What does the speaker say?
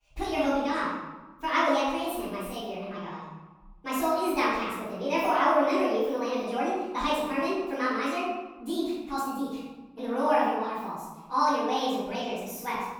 Put your hope in God, for I will yet praise Him, my Savior and my God. My soul is downcast within me. Therefore, I will remember you from the land of the Jordan, the heights of Hermon, from Mount Miser. Deep calls to deep in the roar of your waterfalls. All your waves and breakers have swept